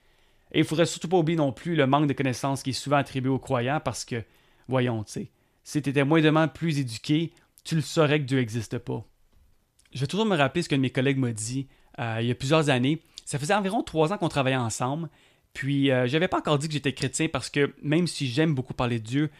Et il faudrait surtout pas oublier non plus le manque de connaissances qui est souvent attribué aux croyants parce que, voyons, tu sais, si tu étais moins de plus éduqué, tu le saurais que Dieu n'existe pas. Je vais toujours me rappeler ce que de mes collègues m'a dit euh, il y a plusieurs années. Ça faisait environ trois ans qu'on travaillait ensemble. Puis euh, je n'avais pas encore dit que j'étais chrétien parce que même si j'aime beaucoup parler de Dieu